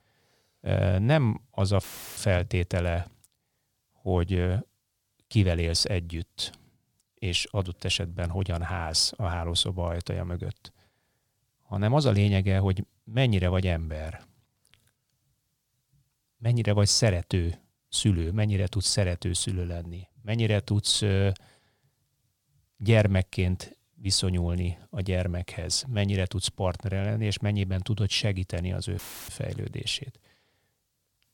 Nem az a feltétele, hogy kivel élsz együtt, és adott esetben, hogyan ház a hálószoba ajtaja mögött hanem az a lényege, hogy mennyire vagy ember, mennyire vagy szerető szülő, mennyire tudsz szerető szülő lenni, mennyire tudsz gyermekként viszonyulni a gyermekhez, mennyire tudsz partner lenni, és mennyiben tudod segíteni az ő fejlődését.